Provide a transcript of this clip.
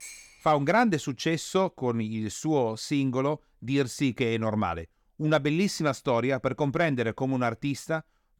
fa un grande successo con il suo singolo Dirsi sì Che è Normale, una bellissima storia per comprendere come un artista